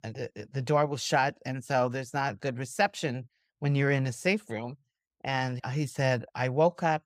the door was shut. And so there's not good reception when you're in a safe room and he said i woke up